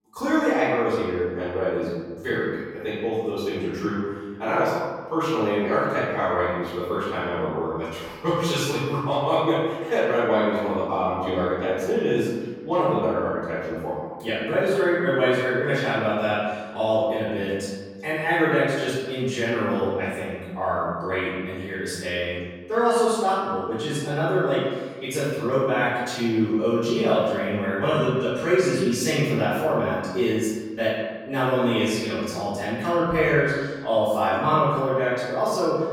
clearly aggro is here, and red is very good. I think both of those things are true. And I also personally, the archetype power rankings for the first time ever were atrociously wrong. And red white is one of the bottom two archetypes, and it is one of the better archetypes in the format. Yeah, red is great, red, white is great. We're gonna chat about that all in a bit. And aggro decks just in general, I think are great and here to stay they're also stoppable which is another like it's a throwback to ogl drain where one of the, the praises we sing for that format is that not only is you know it's all 10 color pairs all five mono color decks but also